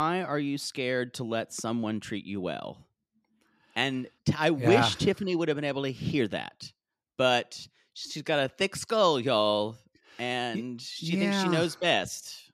are you scared to let someone treat you well and I wish yeah. Tiffany would have been able to hear that, but she's got a thick skull, y'all, and she yeah. thinks she knows best.